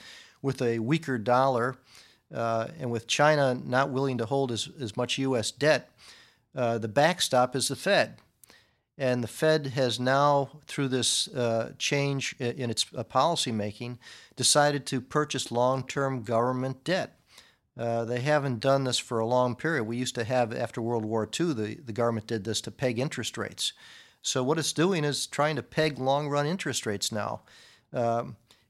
with a weaker dollar, uh, and with China not willing to hold as, as much U.S. debt, uh, the backstop is the Fed. And the Fed has now, through this uh, change in its uh, policymaking, decided to purchase long term government debt. Uh, they haven't done this for a long period. We used to have, after World War II, the, the government did this to peg interest rates. So, what it's doing is trying to peg long run interest rates now um,